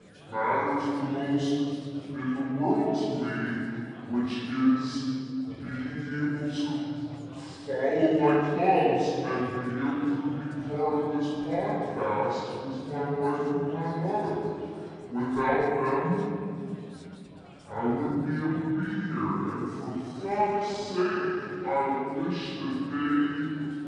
matters the most in the world to me, which is being able to. Follow my clubs and be able to be part of this podcast is my wife and my mother. Without them, I wouldn't be able to be here. And for fuck's sake, I wish that they,